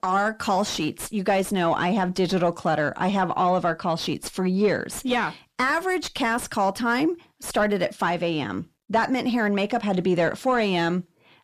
our call sheets. You guys know I have digital clutter, I have all of our call sheets for years. Yeah. Average cast call time started at 5 a.m., that meant hair and makeup had to be there at 4 a.m.